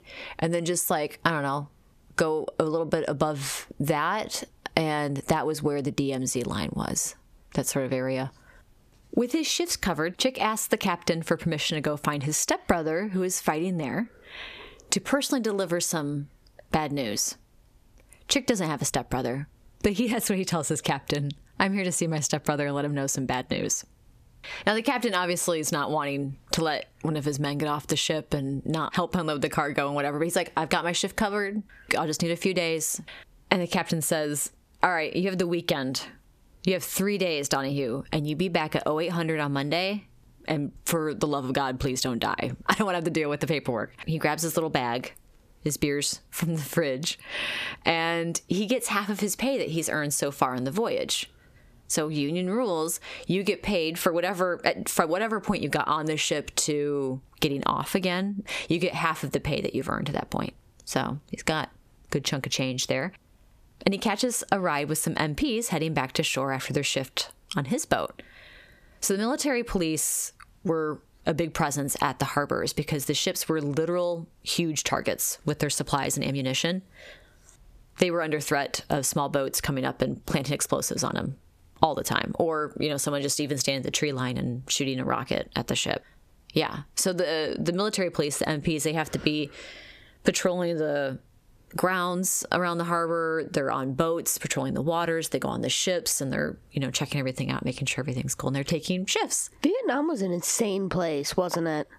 And then just like, I don't know, go a little bit above that. And that was where the DMZ line was, that sort of area. With his shifts covered, Chick asks the captain for permission to go find his stepbrother who is fighting there to personally deliver some bad news. Chick doesn't have a stepbrother, but he has what he tells his captain I'm here to see my stepbrother and let him know some bad news. Now, the captain obviously is not wanting to let one of his men get off the ship and not help him load the cargo and whatever but he's like i've got my shift covered i'll just need a few days and the captain says all right you have the weekend you have three days donahue and you be back at 0800 on monday and for the love of god please don't die i don't want to have to deal with the paperwork he grabs his little bag his beers from the fridge and he gets half of his pay that he's earned so far on the voyage so union rules, you get paid for whatever from whatever point you got on the ship to getting off again, you get half of the pay that you've earned to that point. So he's got a good chunk of change there. And he catches a ride with some MPs heading back to shore after their shift on his boat. So the military police were a big presence at the harbors because the ships were literal huge targets with their supplies and ammunition. They were under threat of small boats coming up and planting explosives on them all the time. Or, you know, someone just even standing at the tree line and shooting a rocket at the ship. Yeah. So the the military police, the MPs, they have to be patrolling the grounds around the harbor. They're on boats, patrolling the waters. They go on the ships and they're, you know, checking everything out, making sure everything's cool and they're taking shifts. Vietnam was an insane place, wasn't it?